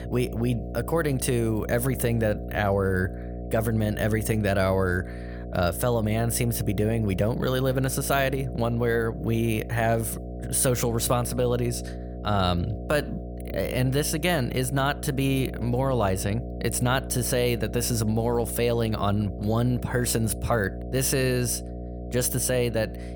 we we according to everything that our government everything that our a fellow man seems to be doing. We don't really live in a society, one where we have social responsibilities. Um, but, and this again is not to be moralizing. It's not to say that this is a moral failing on one person's part. This is just to say that